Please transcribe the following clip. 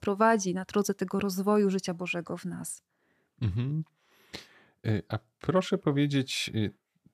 prowadzi na drodze tego rozwoju życia Bożego w nas. Mm-hmm. A proszę powiedzieć,